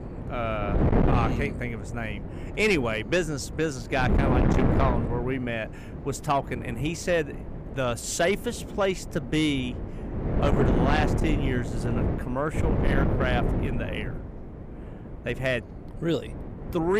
Uh, oh, mm. I can't think of his name. Anyway, business business guy, kind of like Jim Collins, where we met, was talking, and he said the safest place to be over the last ten years is in a commercial aircraft in the air. They've had really